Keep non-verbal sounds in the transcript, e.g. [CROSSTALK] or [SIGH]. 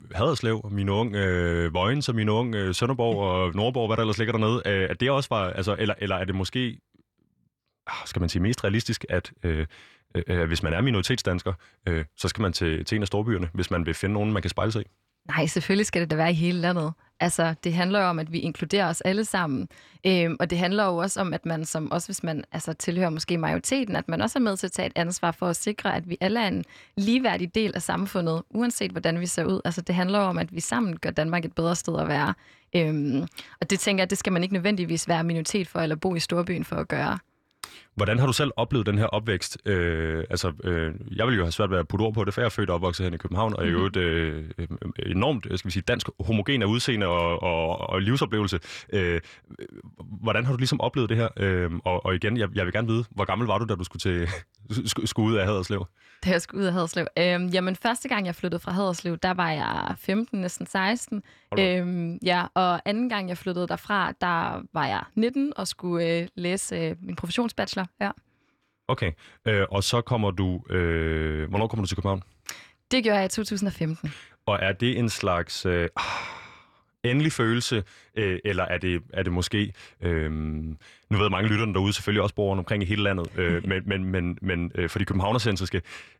Haderslev min ung øh som min Sønderborg og Nordborg, hvad der ellers ligger dernede. er det også var, altså, eller eller er det måske skal man sige mest realistisk at øh, øh, hvis man er minoritetsdansker, øh, så skal man til, til en af storbyerne, hvis man vil finde nogen man kan spejle sig. I. Nej, selvfølgelig skal det da være i hele landet. Altså, det handler jo om, at vi inkluderer os alle sammen. Øhm, og det handler jo også om, at man som også hvis man altså, tilhører måske majoriteten, at man også er med til at tage et ansvar for at sikre, at vi alle er en ligeværdig del af samfundet, uanset hvordan vi ser ud. Altså, det handler jo om, at vi sammen gør Danmark et bedre sted at være. Øhm, og det tænker jeg, det skal man ikke nødvendigvis være minoritet for eller bo i storbyen for at gøre. Hvordan har du selv oplevet den her opvækst? Øh, altså, øh, jeg vil jo have svært ved at putte ord på det, for jeg er født og opvokset her i København, og jeg er mm-hmm. jo et øh, enormt, skal vi sige, dansk homogen af udseende og, og, og livsoplevelse. Øh, hvordan har du ligesom oplevet det her? Øh, og, og igen, jeg, jeg vil gerne vide, hvor gammel var du, da du skulle til skulle, skulle ud af Haderslev? Da jeg skulle ud af Haderslev? Øh, jamen, første gang, jeg flyttede fra Haderslev, der var jeg 15, næsten 16. Øh, ja, og anden gang, jeg flyttede derfra, der var jeg 19 og skulle øh, læse øh, min professionsbachelor. Ja. Okay, øh, og så kommer du. Øh, hvornår kommer du til København? Det gjorde jeg i 2015. Og er det en slags øh, endelig følelse, øh, eller er det, er det måske, øh, nu ved jeg, mange lytterne derude selvfølgelig også bor omkring i hele landet, øh, [TRYK] men men men men øh, for de Københavnersensiske, at